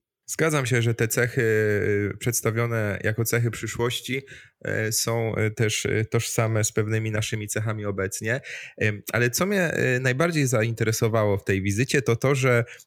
Zgadzam się, że te cechy przedstawione jako cechy przyszłości są też tożsame z pewnymi naszymi cechami obecnie. Ale co mnie najbardziej zainteresowało w tej wizycie, to to, że